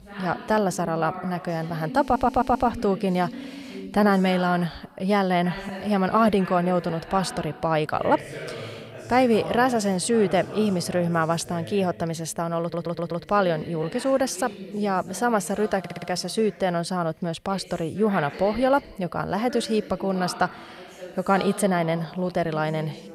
ja tällä saralla näköjään vähän tapahtuukin ja Tänään meillä on jälleen hieman ahdinkoon joutunut pastori paikalla. Päivi Räsäsen syyte ihmisryhmää vastaan kiihottamisesta on ollut paljon julkisuudessa ja samassa rytäkässä syytteen on saanut myös pastori Juhana Pohjola, joka on lähetyshiippakunnasta, joka on itsenäinen luterilainen